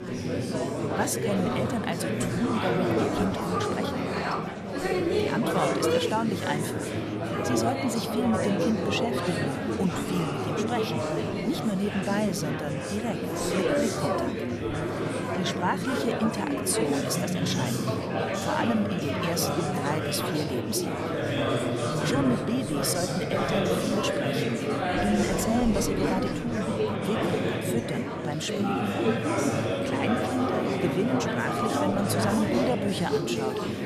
Was können Eltern also tun, damit ihr Kind gut sprechen lernt? Die Antwort ist erstaunlich einfach. Sie sollten sich viel mit dem Kind beschäftigen und viel mit ihm sprechen, nicht nur nebenbei, sondern direkt, mit Blickkontakt. Die sprachliche Interaktion ist das Entscheidende, vor allem in den ersten drei bis vier Lebensjahren. Schon mit Babys sollten Eltern viel sprechen, ihnen erzählen, was sie gerade tun, beim Wickeln, beim Füttern, beim Spielen. Kleinkinder gewinnen sprachlich, wenn man zusammen Bilderbücher anschaut,